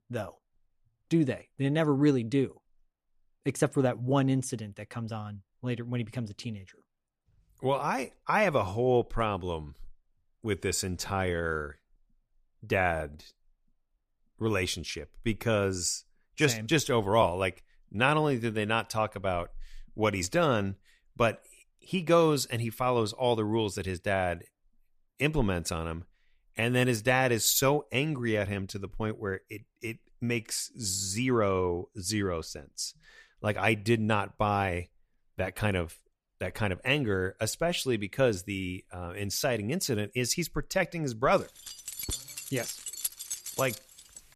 though do they they never really do except for that one incident that comes on later when he becomes a teenager well i i have a whole problem with this entire dad relationship because just Same. just overall like not only did they not talk about what he's done but he goes and he follows all the rules that his dad implements on him and then his dad is so angry at him to the point where it it makes zero zero sense like i did not buy that kind of that kind of anger especially because the uh, inciting incident is he's protecting his brother yes like